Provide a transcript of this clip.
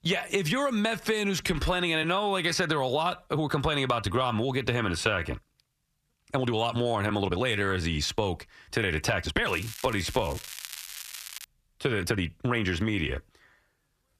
yeah if you're a Mets fan who's complaining and i know like i said there are a lot who are complaining about DeGrom, we'll get to him in a second and we'll do a lot more on him a little bit later as he spoke today to texas barely but he spoke to the to the rangers media